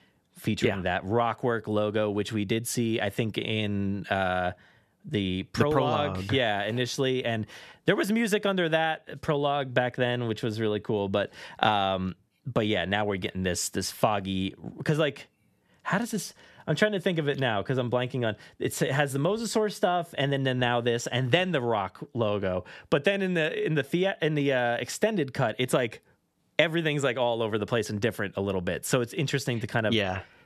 featuring yeah. that Rockwork logo which we did see i think in uh the prologue. the prologue yeah initially and there was music under that prologue back then which was really cool but um but yeah now we're getting this this foggy because like how does this i'm trying to think of it now because i'm blanking on it's, it has the mosasaur stuff and then then now this and then the rock logo but then in the in the, the in the uh, extended cut it's like everything's like all over the place and different a little bit so it's interesting to kind of yeah.